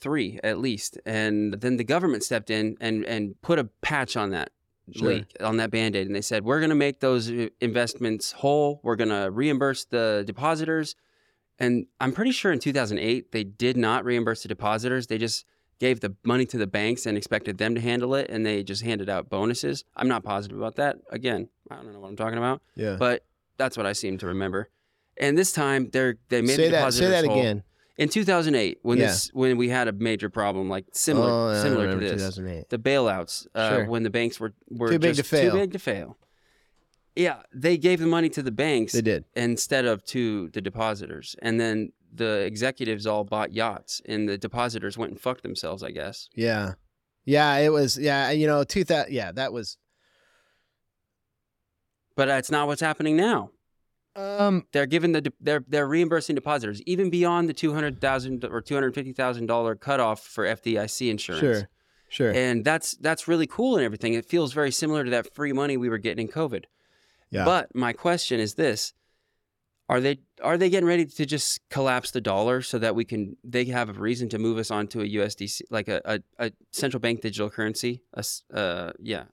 three at least. And then the government stepped in and and put a patch on that sure. leak on that band-aid. And they said, "We're going to make those investments whole. We're going to reimburse the depositors." And I'm pretty sure in 2008 they did not reimburse the depositors. They just gave the money to the banks and expected them to handle it and they just handed out bonuses. I'm not positive about that. Again, I don't know what I'm talking about. Yeah, But that's what I seem to remember. And this time they're they made it the positive. Say that whole. again. In 2008 when yeah. this, when we had a major problem like similar oh, yeah, similar to this. The bailouts uh, sure. when the banks were were too big, just to fail. too big to fail. Yeah, they gave the money to the banks. They did. Instead of to the depositors. And then the executives all bought yachts and the depositors went and fucked themselves, I guess. Yeah. Yeah, it was, yeah. And you know, 2000, yeah, that was. But that's not what's happening now. Um they're giving the de- they're they're reimbursing depositors, even beyond the two hundred thousand or two hundred and fifty thousand dollar cutoff for FDIC insurance. Sure. Sure. And that's that's really cool and everything. It feels very similar to that free money we were getting in COVID. Yeah. But my question is this. Are they are they getting ready to just collapse the dollar so that we can? They have a reason to move us onto a USDC, like a, a, a central bank digital currency. Uh, uh, yeah.